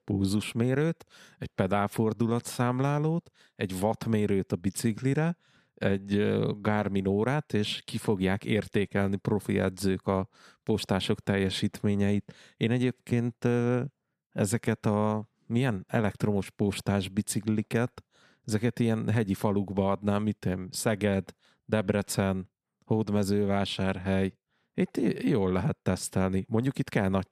púzusmérőt, egy pedálfordulatszámlálót, egy vatmérőt a biciklire, egy Garmin órát, és ki fogják értékelni profi edzők a postások teljesítményeit. Én egyébként ezeket a milyen elektromos postás bicikliket, ezeket ilyen hegyi falukba adnám, mit én, Szeged, Debrecen, Hódmezővásárhely, itt jól lehet tesztelni. Mondjuk itt kell